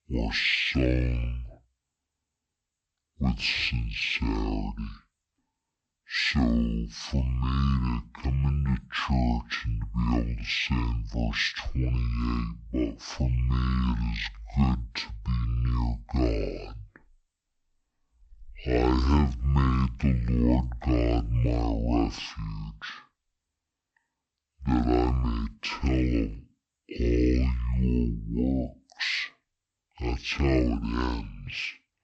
or sung with sincerity so for me to come into church and to be able to say in verse 28 but for me it is good to be near god i have made the lord god my refuge that I may tell of all your works. That's how it ends.